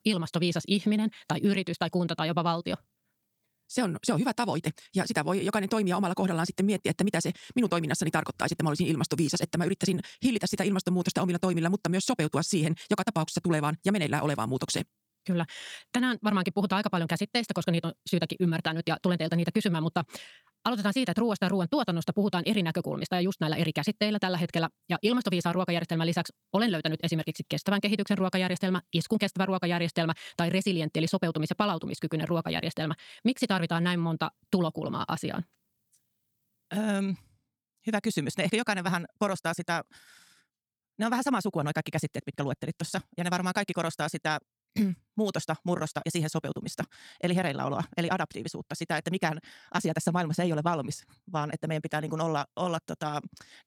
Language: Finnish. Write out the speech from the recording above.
ilmastoviisas ihminen, tai yritys, tai kunta tai jopa valtio? Se on, se on hyvä tavoite ja sitä voi jokainen toimia omalla kohdallaan sitten miettiä, että mitä se minun toiminnassani tarkoittaisi, että mä olisin ilmastoviisas. Että mä yrittäisin hillitä sitä ilmastonmuutosta omilla toimilla, mutta myös sopeutua siihen joka tapauksessa tulevaan ja meneillään olevaan muutokseen. Kyllä. Tänään varmaankin puhutaan aika paljon käsitteistä, koska niitä on syytäkin ymmärtää nyt ja tulen teiltä niitä kysymään, mutta – Aloitetaan siitä, että ruoasta ja ruoan tuotannosta puhutaan eri näkökulmista ja just näillä eri käsitteillä tällä hetkellä. Ja ilmastoviisaan ruokajärjestelmän lisäksi olen löytänyt esimerkiksi kestävän kehityksen ruokajärjestelmä, iskun kestävä ruokajärjestelmä tai resilientti eli sopeutumis- ja palautumiskykyinen ruokajärjestelmä. Miksi tarvitaan näin monta tulokulmaa asiaan? Um. Hyvä kysymys. Ne ehkä jokainen vähän korostaa sitä. Ne on vähän samaa sukua nuo kaikki käsitteet, mitkä luettelit tuossa. Ja ne varmaan kaikki korostaa sitä muutosta, murrosta ja siihen sopeutumista. Eli hereilläoloa, eli adaptiivisuutta. Sitä, että mikään asia tässä maailmassa ei ole valmis vaan että meidän pitää niin kuin olla, olla tota,